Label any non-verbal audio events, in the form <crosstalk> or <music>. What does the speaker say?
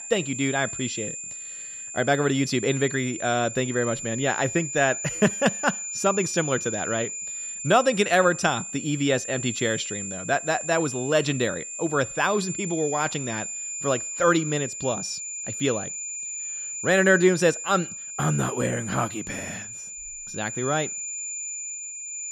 Thank you, dude. I appreciate it. All right, back over to YouTube. Aiden Vickery, uh, thank you very much, man. Yeah, I think that <laughs> something similar to that. Right? Nothing can ever top the EVS empty chair stream, though. That that that was legendary. Over a thousand people were watching that for like thirty minutes plus. I feel like. Nerd Doom says, "I'm I'm not wearing hockey pants." Exactly right.